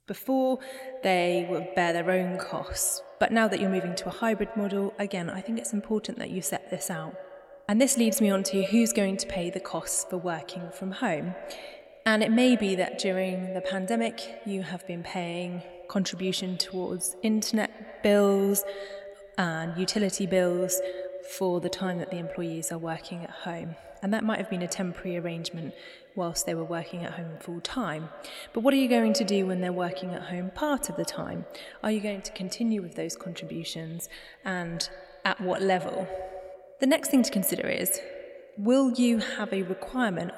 before, they would bear their own costs. But now that you're moving to a hybrid model, again, I think it's important that you set this out. And this leads me on to who's going to pay the costs for working from home. And it may be that during the pandemic, you have been paying contribution towards internet bills and utility bills for the time that the employees are working at home. And that might have been a temporary arrangement whilst they were working at home full time. But what are you going to do when they're working at home part of the time? Are you going to continue with those contributions and at what level? The next thing to consider is. Will you have a requirement